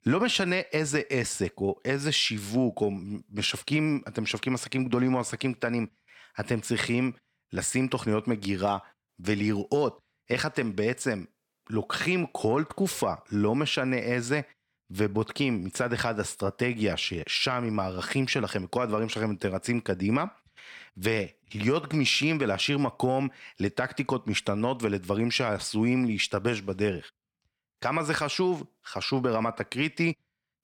לא משנה איזה עסק או איזה שיווק, או משווקים, אתם משווקים עסקים גדולים או עסקים קטנים, אתם צריכים לשים תוכניות מגירה. ולראות איך אתם בעצם לוקחים כל תקופה, לא משנה איזה, ובודקים מצד אחד אסטרטגיה ששם עם הערכים שלכם וכל הדברים שלכם אתם רצים קדימה, ולהיות גמישים ולהשאיר מקום לטקטיקות משתנות ולדברים שעשויים להשתבש בדרך. כמה זה חשוב? חשוב ברמת הקריטי,